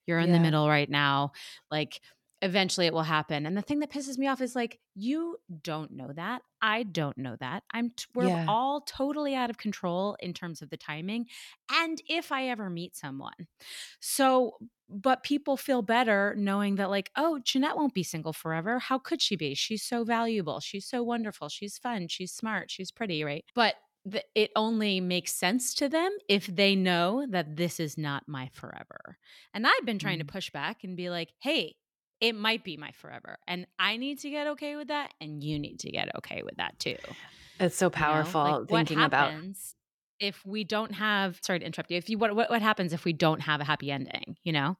You're in yeah. the middle right now. Like Eventually, it will happen. And the thing that pisses me off is like, you don't know that. I don't know that. I'm we're all totally out of control in terms of the timing. And if I ever meet someone, so but people feel better knowing that like, oh, Jeanette won't be single forever. How could she be? She's so valuable. She's so wonderful. She's fun. She's smart. She's pretty, right? But it only makes sense to them if they know that this is not my forever. And I've been trying Mm. to push back and be like, hey. It might be my forever. And I need to get okay with that. And you need to get okay with that too. It's so powerful you know? like thinking about what happens about- if we don't have sorry to interrupt you. If you what what what happens if we don't have a happy ending, you know?